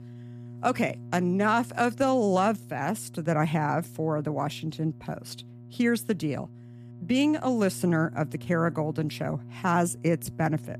okay enough of the love fest that i have for the washington post here's the deal being a listener of the kara golden show has its